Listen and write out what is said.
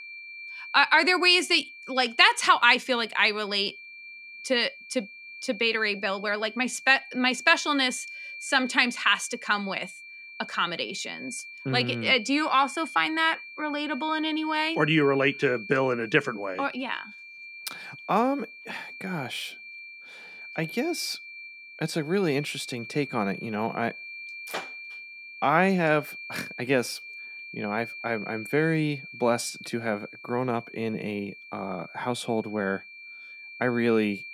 are there ways that like that's how i feel like i relate to to to Beta Ray bill where like my spe my specialness sometimes has to come with accommodations mm-hmm. like uh, do you also find that relatable in any way or do you relate to bill in a different way or, yeah um gosh i guess it's a really interesting take on it you know i i have i guess you know, I've, I've I'm very blessed to have grown up in a uh, household where I really,